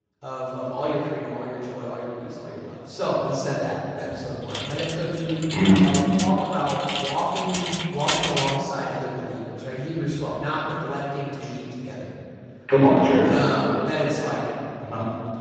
of of all your freedom, all your joy, all your peace, all your love. So we set that episode one right. Episode two, mm. uh, we talk about walking walking alongside other believers, right? Hebrews twelve, not neglecting to meet together. Come on, church. Um, that it's like. Uh-huh